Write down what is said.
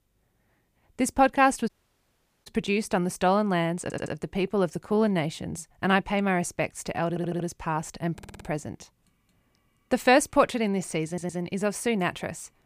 This podcast was produced on the stolen lands of the people of the Kulin Nations, and I pay my respects to elders past and present. The first portrait in this season is of Sue Natras,